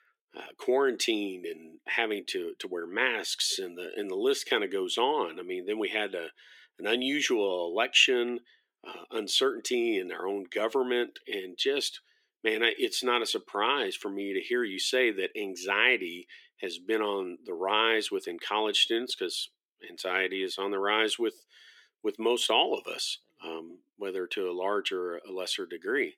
uh, quarantined and having to, to wear masks, and the and the list kind of goes on. I mean, then we had a an unusual election uh, uncertainty in our own government, and just man, I, it's not a surprise for me to hear you say that anxiety has been on the rise within college students because anxiety is on the rise with. With most all of us, um, whether to a larger or a lesser degree.